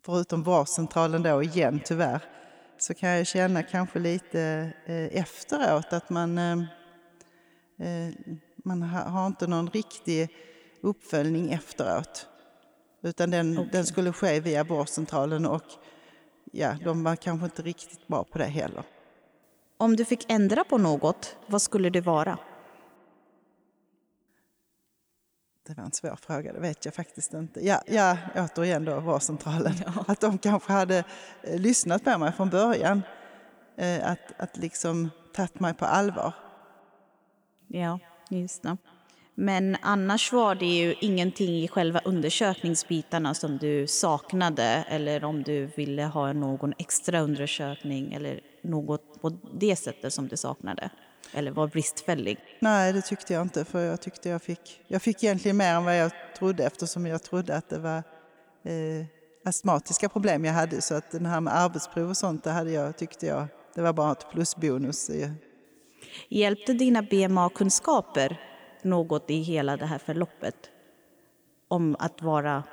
förutom vårdcentralen då igen tyvärr, så kan jag känna kanske lite efteråt att man, man har inte någon riktig uppföljning efteråt. Utan den, okay. den skulle ske via vårdcentralen och ja, de var kanske inte riktigt bra på det heller. Om du fick ändra på något, vad skulle det vara? Det var en svår fråga, det vet jag faktiskt inte. Ja, ja återigen då, var centralen ja. Att de kanske hade lyssnat på mig från början. Att, att liksom tagit mig på allvar. Ja, just det. Men annars var det ju ingenting i själva undersökningsbitarna som du saknade. Eller om du ville ha någon extra undersökning eller något på det sättet som du saknade. Eller var bristfällig? Nej, det tyckte jag inte. För jag, tyckte jag, fick, jag fick egentligen mer än vad jag trodde eftersom jag trodde att det var eh, astmatiska problem jag hade. Så att det här med arbetsprov och sånt det hade jag, tyckte jag det var bara ett plusbonus. Hjälpte dina BMA-kunskaper något i hela det här förloppet? Om att vara